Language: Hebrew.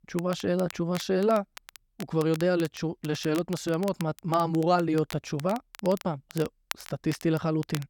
תשובה שאלה, תשובה שאלה, הוא כבר יודע לתשו... לשאלות מסוימות מה, מה אמורה להיות התשובה, ועוד פעם, זהו, סטטיסטי לחלוטין.